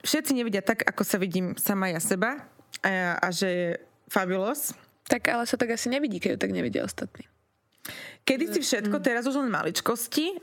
všetci nevidia tak, ako sa vidím sama ja seba a, a že je fabulos. Tak ale sa tak asi nevidí, keď ju tak nevidia ostatní. Kedy si všetko, teraz už len maličkosti.